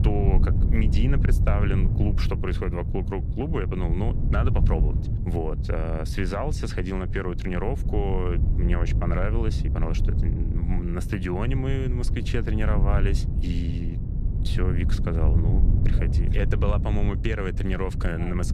то, как медийно представлен клуб, что происходит вокруг клуба, я подумал, ну, надо попробовать. Вот. Связался, сходил на первую тренировку, мне очень понравилось, и понравилось, что это на стадионе мы на «Москвиче» тренировались, и все, Вик сказал, ну, приходи. Это была, по-моему, первая тренировка на